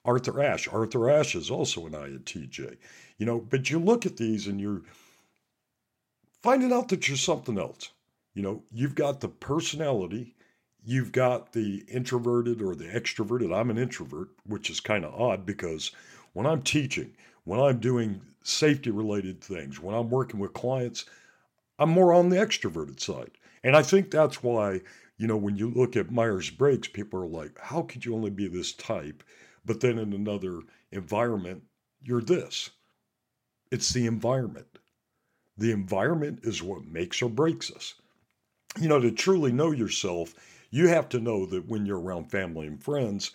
arthur ashe arthur ashe is also an IATJ, you know but you look at these and you're finding out that you're something else you know you've got the personality you've got the introverted or the extroverted i'm an introvert which is kind of odd because when i'm teaching when i'm doing safety related things when i'm working with clients I'm more on the extroverted side. And I think that's why, you know, when you look at Myers-Briggs, people are like, how could you only be this type? But then in another environment, you're this. It's the environment. The environment is what makes or breaks us. You know, to truly know yourself, you have to know that when you're around family and friends,